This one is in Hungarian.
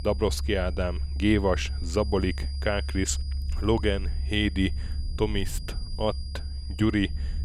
Dabroszki Ádám, Gévas, Zabolik, Kákris, Logan, Hédi, Tomiszt, Att, Gyuri,